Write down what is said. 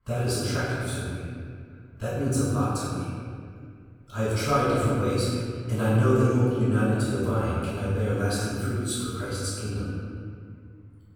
That is attractive to me. That means a lot to me. I have tried different ways, and I know that only united to the vine can I bear lasting fruits for Christ's kingdom.